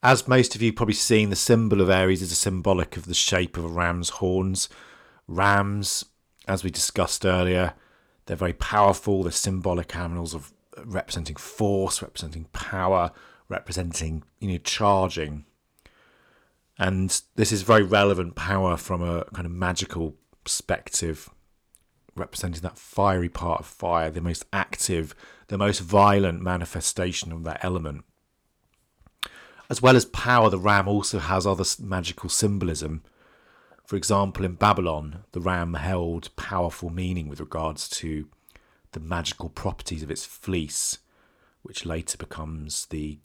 as most of you probably seen, the symbol of aries is a symbolic of the shape of a ram's horns. rams, as we discussed earlier, they're very powerful. they're symbolic animals of representing force, representing power, representing, you know, charging. and this is very relevant power from a kind of magical perspective, representing that fiery part of fire, the most active, the most violent manifestation of that element. As well as power, the ram also has other magical symbolism. For example, in Babylon, the ram held powerful meaning with regards to the magical properties of its fleece, which later becomes the